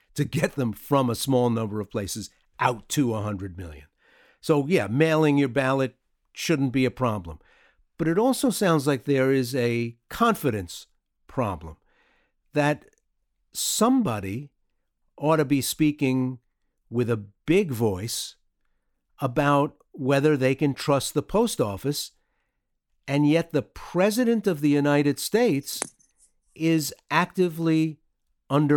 to get them from a small number of places out to a hundred million so yeah mailing your ballot shouldn't be a problem but it also sounds like there is a confidence problem that somebody ought to be speaking with a big voice about. Whether they can trust the post office, and yet the president of the United States is actively